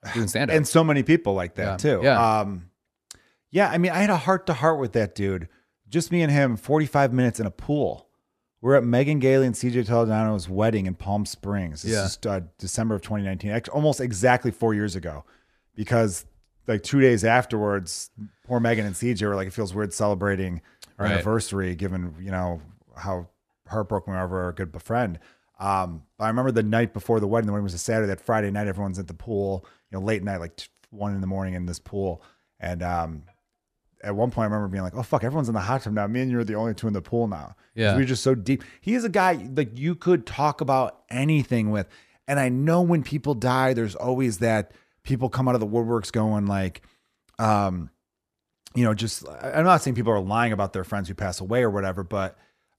doing stand up. And so many people like that yeah. too. Yeah. Um, yeah. I mean, I had a heart to heart with that dude. Just me and him, 45 minutes in a pool. We're at Megan Gailey and CJ teledano's wedding in Palm Springs. This yeah. Is, uh, December of 2019, almost exactly four years ago. Because like two days afterwards, poor Megan and CJ were like, it feels weird celebrating our right. anniversary given, you know, how heartbroken we are a good befriend. Um, I remember the night before the wedding, the wedding was a Saturday that Friday night, everyone's at the pool, you know, late night, like two, one in the morning in this pool. And um, at one point I remember being like, Oh fuck, everyone's in the hot tub now. Me and you are the only two in the pool now. Yeah. We we're just so deep. He is a guy like you could talk about anything with. And I know when people die, there's always that people come out of the woodworks going like, um, you know, just I'm not saying people are lying about their friends who pass away or whatever, but